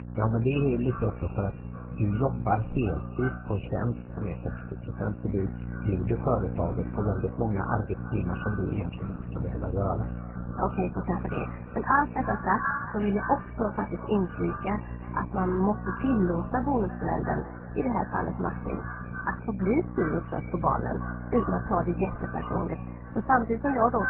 Ja men det är ju lite också för att du jobbar heltid på en tjänst som är 60 så du bjuder företaget på väldigt många arbetstimmar som du egentligen inte ska behöva göra. Okej, okay, så kanske det Men allt detta sagt så vill jag också faktiskt inflika att man måste tillåta bonusföräldern, i det här fallet Martin, att få bli sur och trött på barnen utan att ta det jättepersonligt. Så samtidigt som jag då